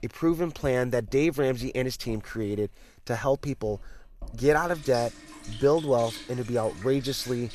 a proven plan that Dave Ramsey and his team created to help people get out of debt, build wealth, and to be outrageously